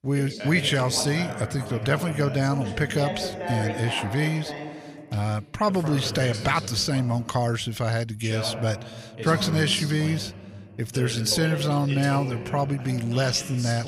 we, we shall see. I think they'll definitely go down on pickups and SUVs. Uh, probably stay about the same on cars if I had to guess. But trucks and SUVs, if there's incentives on them now, they'll probably be less than that